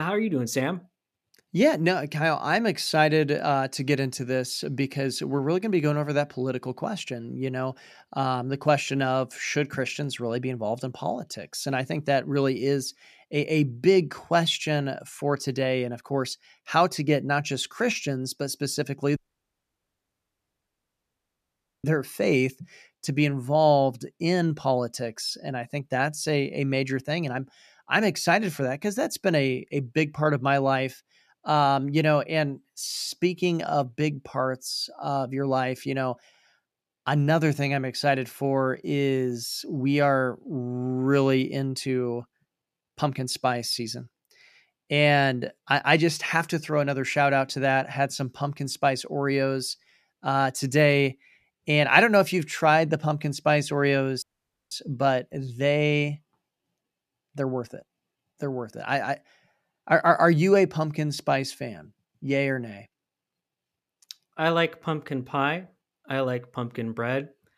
how are you doing, Sam? Yeah, no, Kyle, I'm excited uh, to get into this because we're really going to be going over that political question you know, um, the question of should Christians really be involved in politics? And I think that really is a, a big question for today. And of course, how to get not just Christians, but specifically their faith to be involved in politics. And I think that's a, a major thing. And I'm I'm excited for that because that's been a, a big part of my life. Um, you know, and speaking of big parts of your life, you know, another thing I'm excited for is we are really into pumpkin spice season. And I, I just have to throw another shout out to that. Had some pumpkin spice Oreos uh today. And I don't know if you've tried the pumpkin spice Oreos, but they—they're worth it. They're worth it. I—I I, are, are you a pumpkin spice fan? Yay or nay? I like pumpkin pie. I like pumpkin bread.